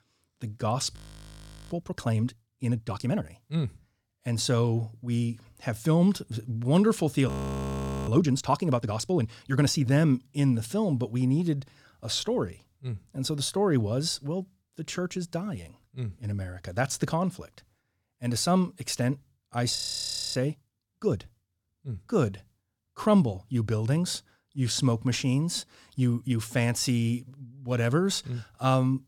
the gospel proclaimed in a documentary. Mm. And so we have filmed wonderful theologians talking about the gospel, and you're going to see them in the film, but we needed a story. Mm. And so the story was well, the church is dying mm. in America. That's the conflict. And to some extent, I say, Good, mm. good, crumble, you buildings, you smoke machines, you, you fancy whatevers. Mm.